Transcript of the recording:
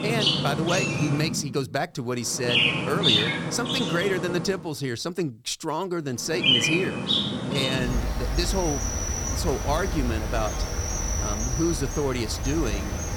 and by the way he makes he goes back to what he said earlier something greater than the temples here something stronger than Satan is here and th- this whole this whole argument about um, whose authority it's doing uh,